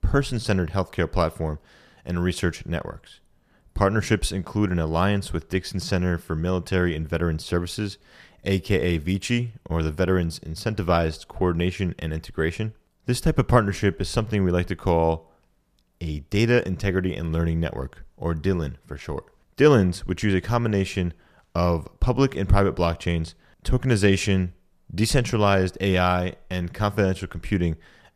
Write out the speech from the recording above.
person-centered healthcare platform and research networks. partnerships include an alliance with dixon center for military and veteran services, aka Vici, or the veterans incentivized coordination and integration. this type of partnership is something we like to call a data integrity and learning network. Or Dylan for short. Dylan's, which use a combination of public and private blockchains, tokenization, decentralized AI, and confidential computing,